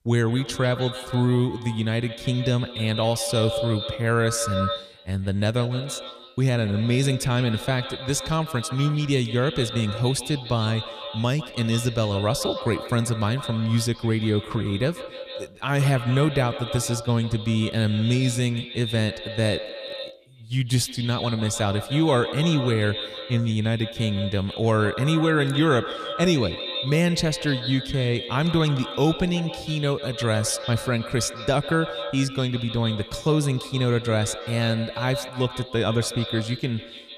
where we traveled through the united kingdom and also through paris and, and the netherlands we had an amazing time in fact this conference new media europe is being hosted by mike and isabella russell great friends of mine from music radio creative i have no doubt that this is going to be an amazing event that you just do not want to miss out. If you are anywhere in the United Kingdom or anywhere in Europe, anyway. Manchester, UK. I'm doing the opening keynote address. My friend Chris Ducker. He's going to be doing the closing keynote address. And I've looked at the other speakers. You can